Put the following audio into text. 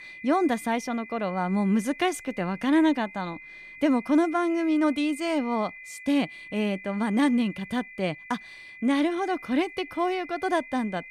読んだ最初の頃はもう難しくてわからなかったのでもこの番組の DJ をして、えー、とまあ何年か経ってあなるほどこれってこういうことだったんだ